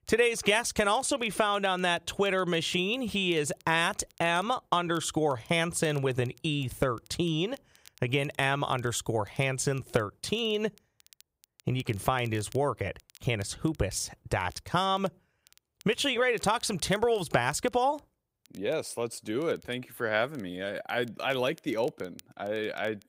Today's guest can also be found on that Twitter machine. He is at M underscore Hansen with an E13. Again, M underscore Hanson13. And you can find his work at canishoopis.com. Mitchell, you ready to talk some Timberwolves basketball? Yes, let's do it. Thank you for having me. I, I, I like the open. I, I